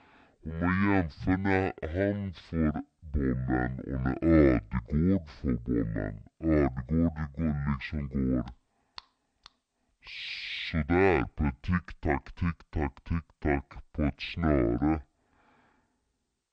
Om man jämför när han får bollen och när Ödegård får bollen, Ödegård liksom går sådär, på ett tick-tack, tick-tack, tick-tack, på ett snöre.